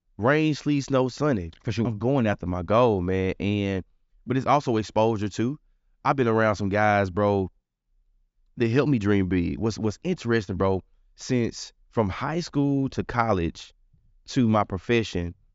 Rain, sleet, snow, sunny. For sure. I'm going after my goal, man, and but it's also exposure too. I've been around some guys, bro, that helped me dream big. What's, what's interesting, bro? Since from high school to college to my profession.